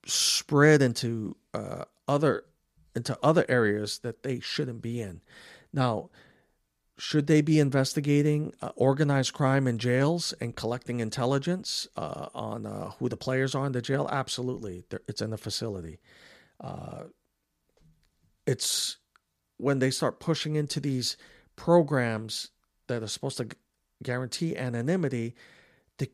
spread into uh other into other areas that they shouldn't be in now should they be investigating uh, organized crime in jails and collecting intelligence uh on uh, who the players are in the jail absolutely They're, it's in the facility uh it's when they start pushing into these Programs that are supposed to guarantee anonymity to